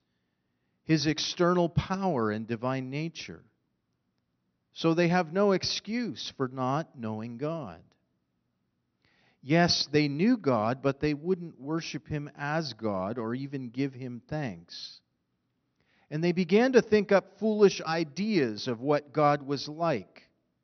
his external power and divine nature. So they have no excuse for not knowing God. Yes, they knew God, but they wouldn't worship him as God or even give him thanks. And they began to think up foolish ideas of what God was like.